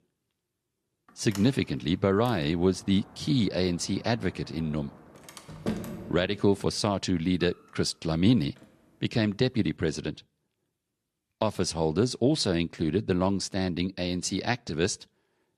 Significantly, Barai was the key ANC advocate in NUM. Radical for SATU leader Chris Lamini became deputy president. Office holders also included the long standing ANC activist